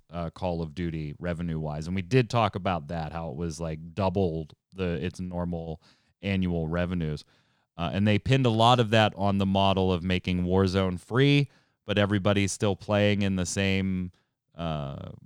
uh, Call of Duty revenue-wise. And we did talk about that, how it was like doubled the its normal annual revenues. Uh, and they pinned a lot of that on the model of making warzone free but everybody's still playing in the same